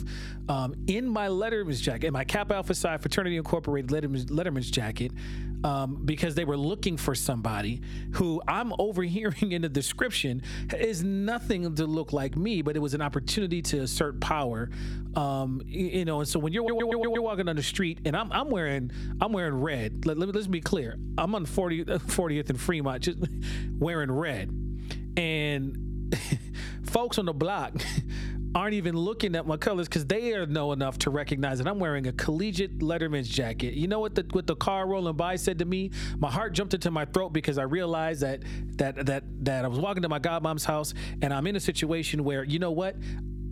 um, in my Letterman's jacket, in my cap Alpha Psi Fraternity Incorporated Letterman's, letterman's jacket, um, because they were looking for somebody who I'm overhearing in the description is nothing to look like me. But it was an opportunity to assert power. Um, you you know, and so when you're walking on the street, and I'm I'm wearing I'm wearing red. Let let, let's be clear, I'm on 40th and Fremont, just wearing red, and folks on the block aren't even looking at my colors because they are know enough to recognize that I'm wearing a collegiate Letterman's jacket. You know what the with the car rolling by said to me, my heart jumped into my throat because I realized that that that that I was walking to my godmom's house, and I'm in a situation where you know what